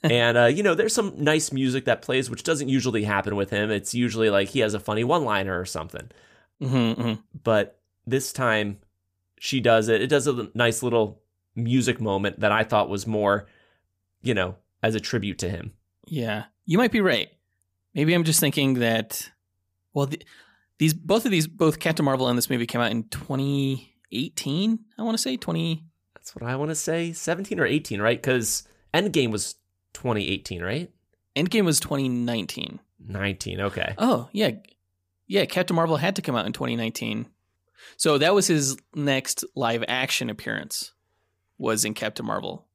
and uh you know there's some nice music that plays which doesn't usually happen with him it's usually like he has a funny one liner or something mm-hmm, mm-hmm. but this time she does it it does a nice little music moment that I thought was more you know as a tribute to him yeah you might be right maybe I'm just thinking that well th- these both of these both Captain Marvel and this movie came out in 2018 i want to say 20. 20- that's what I want to say, 17 or 18, right? Cuz Endgame was 2018, right? Endgame was 2019. 19, okay. Oh, yeah. Yeah, Captain Marvel had to come out in 2019. So that was his next live action appearance was in Captain Marvel,